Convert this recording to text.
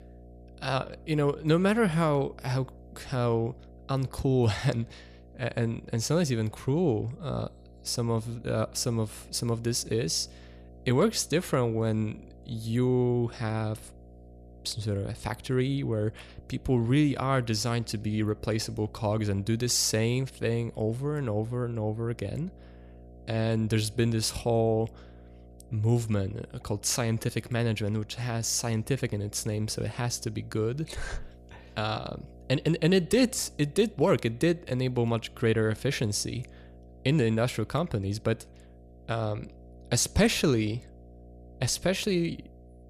uh, you know no matter how how how uncool and and, and sometimes even cruel uh, some of uh, some of some of this is It works different when you have some sort of a factory where people really are designed to be replaceable cogs and do the same thing over and over and over again. And there's been this whole movement called scientific management, which has scientific in its name, so it has to be good. Uh, and, and and it did it did work it did enable much greater efficiency in the industrial companies but um, especially especially